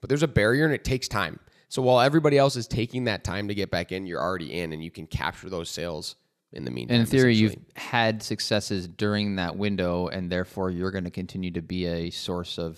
but there's a barrier and it takes time so while everybody else is taking that time to get back in you're already in and you can capture those sales in the meantime and in theory you've had successes during that window and therefore you're going to continue to be a source of